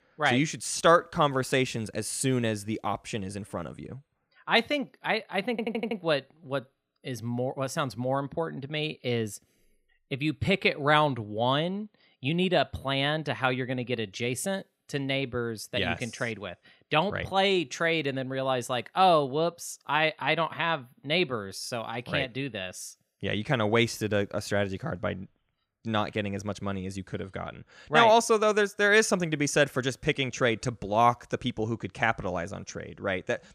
Right. So you should start conversations as soon as the option is in front of you. I think. I I think what what is more what sounds more important to me is if you pick it round 1 you need a plan to how you're going to get adjacent to neighbors that yes. you can trade with don't right. play trade and then realize like oh whoops i i don't have neighbors so i can't right. do this yeah you kind of wasted a, a strategy card by not getting as much money as you could have gotten right. now also though there's, there is something to be said for just picking trade to block the people who could capitalize on trade right that,